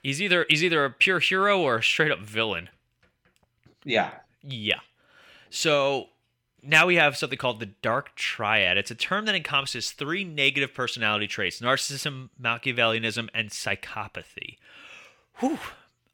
he's either he's either a pure hero or a straight up villain yeah yeah so now we have something called the dark triad it's a term that encompasses three negative personality traits narcissism machiavellianism and psychopathy whew